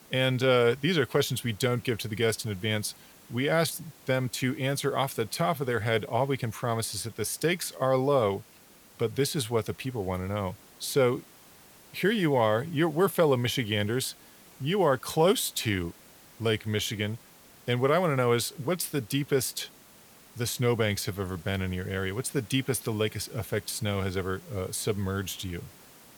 and uh, these are questions we don't give to the guest in advance we ask them to answer off the top of their head all we can promise is that the stakes are low but this is what the people want to know so here you are you're, we're fellow michiganders you are close to lake michigan and what i want to know is what's the deepest the snowbanks have ever been in your area? What's the deepest the lake effect snow has ever uh, submerged you?